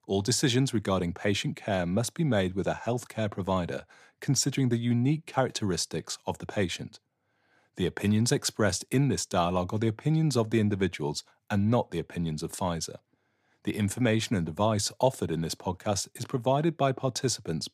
All decisions regarding patient care must be made with a healthcare provider, considering the unique characteristics of the patient. The opinions expressed in this dialogue are the opinions of the individuals and not the opinions of Pfizer. The information and advice offered in this podcast is provided by participants